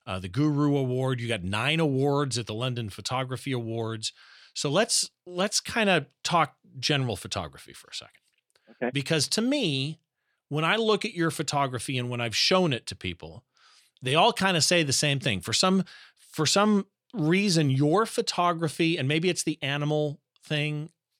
uh, the Guru award, you got 9 awards at the London Photography Awards. So let's let's kind of talk general photography for a second. Okay. Because to me, when I look at your photography and when I've shown it to people, they all kind of say the same thing. For some, for some reason, your photography, and maybe it's the animal thing